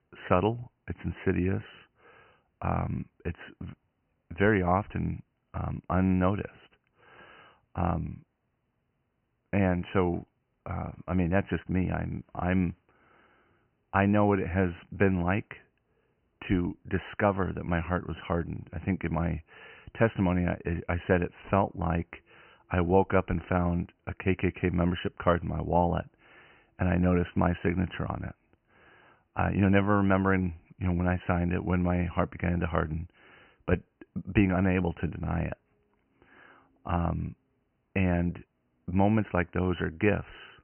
subtle. It's insidious. Um, it's v- very often um, unnoticed, um, and so uh, I mean that's just me. I'm I'm I know what it has been like to discover that my heart was hardened. I think in my testimony, I, I said it felt like I woke up and found a KKK membership card in my wallet, and I noticed my signature on it. Uh, you know, never remembering. You know when I signed it, when my heart began to harden, but being unable to deny it. Um, and moments like those are gifts